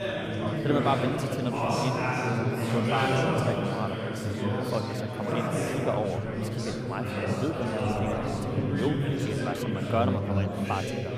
Det er det, man bare vender sig til, når du kommer ind på en bar med dine tre kammerater og folk, der så kommer ind, kigger over, så altså, kigger de på mig, fordi de ved, hvem jeg er, kigger de, fordi de tænker, er en idiot, eller kigger de bare, som man gør, når man kommer ind på en bar og tænker,